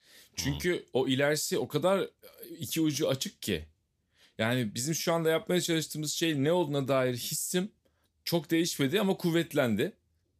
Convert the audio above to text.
Çünkü hmm. o ilerisi o kadar iki ucu açık ki. Yani bizim şu anda yapmaya çalıştığımız şey ne olduğuna dair hissim çok değişmedi ama kuvvetlendi.